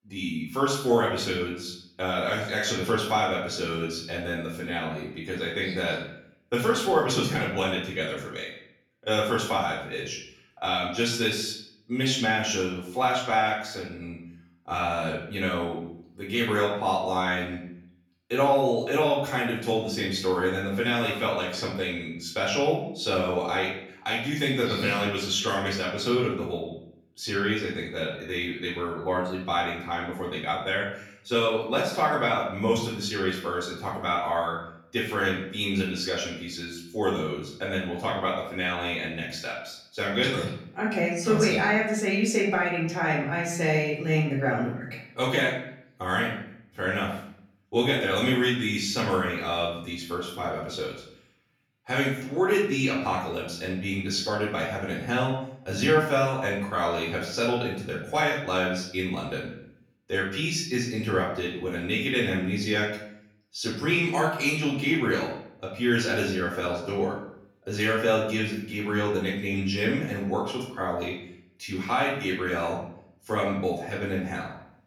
the first four episodes uh, actually the first five episodes and then the finale because i think Maybe. that the first four episodes kind of blended together for me the uh, first five Um just this mishmash of flashbacks and uh, you know the gabriel plot line it all it all kind of told the same story and then the finale felt like something special so i i do think that Maybe. the finale was the strongest episode of the whole series i think that they they were largely biding time before they got there so let's talk about most of the series first and talk about our different themes and discussion pieces for those and then we'll talk about the finale and next steps sound good okay, okay so Sounds wait good. i have to say you say biding time i say laying the groundwork okay all right fair enough we'll get there let me read the summary of these first five episodes Having thwarted the apocalypse and being discarded by heaven and hell, Aziraphale and Crowley have settled into their quiet lives in London. Their peace is interrupted when a naked and amnesiac supreme archangel Gabriel appears at Aziraphale's door. Aziraphale gives Gabriel the nickname Jim and works with Crowley to hide Gabriel from both heaven and hell.